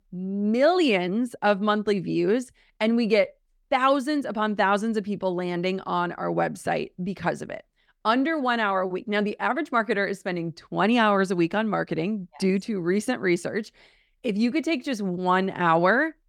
millions of monthly views, and we get thousands upon thousands of people landing on our website because of it. Under one hour a week. Now, the average marketer is spending 20 hours a week on marketing due to recent research. If you could take just one hour